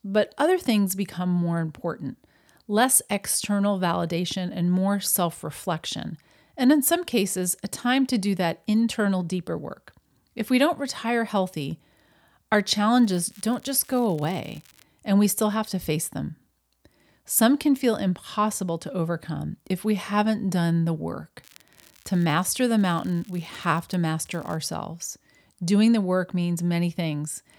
but other things become more important less external validation and more self reflection. And in some cases, a time to do that internal deeper work. If we don't retire healthy, our challenges don't just go away and we still have to face them. Some can feel impossible to overcome if we haven't done the work. To master the mountain, we have to master ourselves. Doing the work means many things.